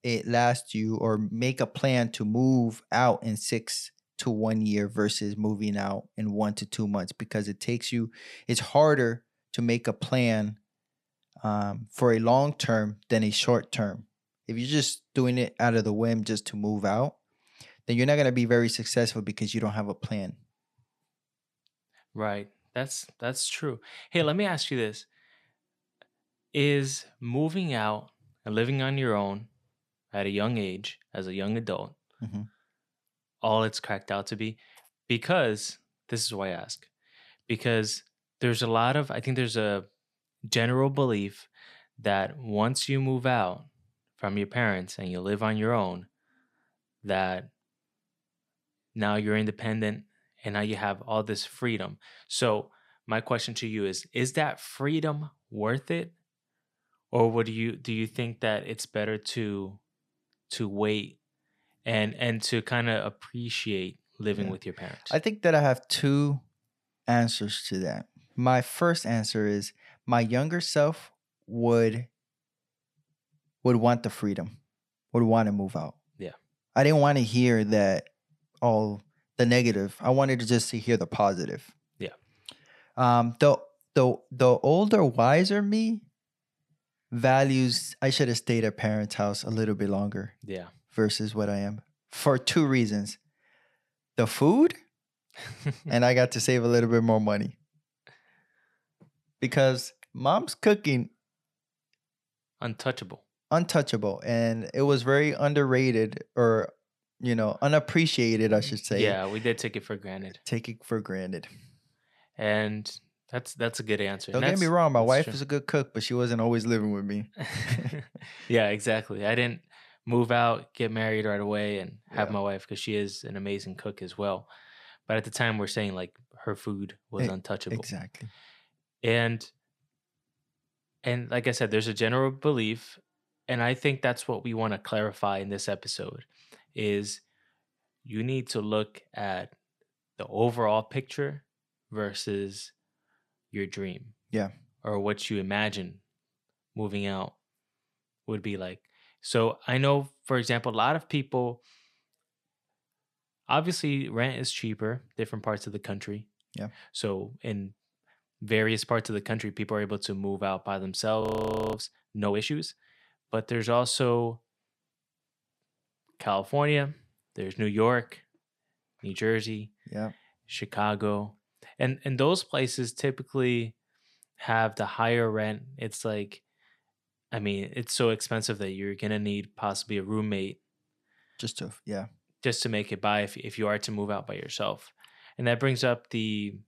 it lasts you or make a plan to move out in six to one year versus moving out in one to two months because it takes you it's harder to make a plan um, for a long term than a short term if you're just doing it out of the whim just to move out then you're not going to be very successful because you don't have a plan right that's that's true hey let me ask you this is moving out and living on your own at a young age, as a young adult, mm-hmm. all it's cracked out to be. Because this is why I ask. Because there's a lot of I think there's a general belief that once you move out from your parents and you live on your own, that now you're independent and now you have all this freedom. So my question to you is, is that freedom worth it? Or would you do you think that it's better to to wait, and and to kind of appreciate living yeah. with your parents. I think that I have two answers to that. My first answer is my younger self would would want the freedom, would want to move out. Yeah, I didn't want to hear that all oh, the negative. I wanted to just to hear the positive. Yeah, um, the the the older wiser me. Values, I should have stayed at parents' house a little bit longer. Yeah. Versus what I am for two reasons the food, and I got to save a little bit more money. Because mom's cooking. Untouchable. Untouchable. And it was very underrated or, you know, unappreciated, I should say. Yeah, we did take it for granted. Take it for granted. And. That's, that's a good answer. Don't and get me wrong, my wife true. is a good cook, but she wasn't always living with me. yeah, exactly. I didn't move out, get married right away, and have yeah. my wife because she is an amazing cook as well. But at the time, we're saying like her food was yeah, untouchable, exactly. And and like I said, there's a general belief, and I think that's what we want to clarify in this episode is you need to look at the overall picture versus your dream. Yeah. or what you imagine moving out would be like. So, I know for example, a lot of people obviously rent is cheaper different parts of the country. Yeah. So, in various parts of the country, people are able to move out by themselves, no issues. But there's also California, there's New York, New Jersey, yeah, Chicago, and, and those places typically have the higher rent. It's like, I mean, it's so expensive that you're going to need possibly a roommate. Just to, yeah. Just to make it by if, if you are to move out by yourself. And that brings up the,